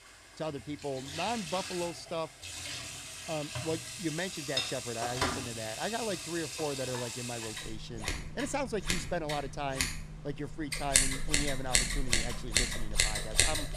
to other people, non Buffalo stuff. Um, what you mentioned, Dak Shepard, I listen to that. I got like three or four that are like in my rotation, and it sounds like you spend a lot of time, like your free time when you when you have an opportunity, actually listening to podcasts. I'm